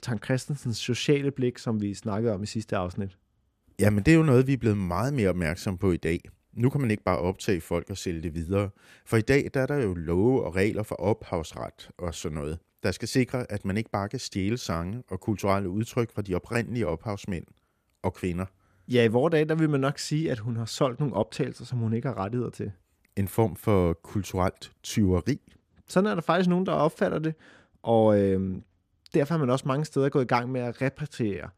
Tan Christensens sociale blik, som vi snakkede om i sidste afsnit. Jamen det er jo noget, vi er blevet meget mere opmærksom på i dag. Nu kan man ikke bare optage folk og sælge det videre. For i dag der er der jo love og regler for ophavsret og sådan noget, der skal sikre, at man ikke bare kan stjæle sange og kulturelle udtryk fra de oprindelige ophavsmænd og kvinder. Ja, i vores dag der vil man nok sige, at hun har solgt nogle optagelser, som hun ikke har rettigheder til. En form for kulturelt tyveri. Sådan er der faktisk nogen, der opfatter det, og øh, derfor har man også mange steder gået i gang med at repatriere,